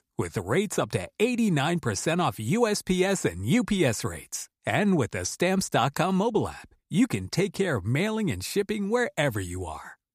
With rates up to 89% off USPS and UPS rates. And with the Stamps.com mobile app, you can take care of mailing and shipping wherever you are.